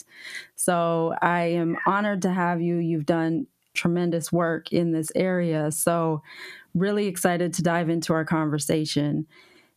So I am honored to have you. You've done tremendous work in this area. So, really excited to dive into our conversation